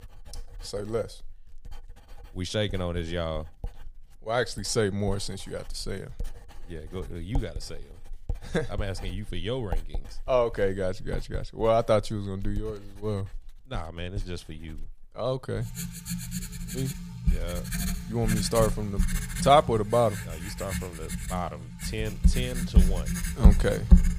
Say less. We shaking on this, y'all. Well, I actually say more since you got to say them. Yeah, go, you got to say them. I'm asking you for your rankings. Oh, okay, gotcha, gotcha, gotcha. Well, I thought you was going to do yours as well. Nah, man, it's just for you. Okay. Just for me. Yeah. You want me to start from the, the top or the bottom? Uh, you start from the bottom, ten, 10 to 1. Okay.